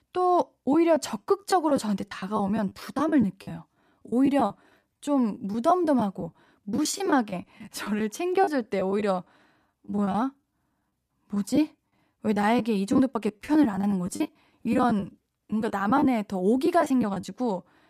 또 오히려 적극적으로 저한테 다가오면 부담을 느껴요. 오히려 좀 무덤덤하고 무심하게 저를 챙겨줄 때 오히려, 뭐야? 뭐지? 왜 나에게 이 정도밖에 편을 안 하는 거지? 이런 뭔가 나만의 더 오기가 생겨가지고